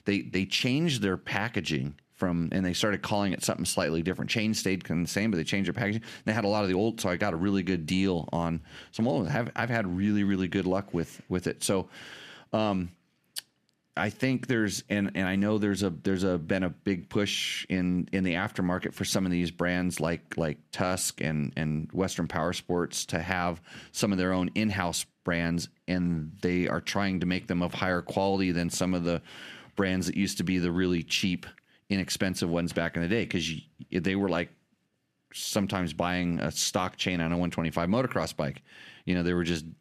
they changed their packaging from, and they started calling it something slightly different. Chain stayed kind of the same, but they changed their packaging. And they had a lot of the old, so I got a really good deal on some old ones. I've, I've had really, really good luck with, with it. So, um, I think there's and and I know there's a there's a been a big push in in the aftermarket for some of these brands like like Tusk and and Western Power Sports to have some of their own in-house brands and they are trying to make them of higher quality than some of the brands that used to be the really cheap inexpensive ones back in the day cuz they were like sometimes buying a stock chain on a 125 motocross bike you know they were just